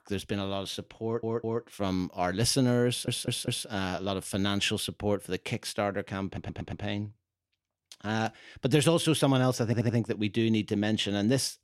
There's been a lot of support from our listeners, uh, a lot of financial support for the Kickstarter campaign. Uh, but there's also someone else I think that we do need to mention. And this,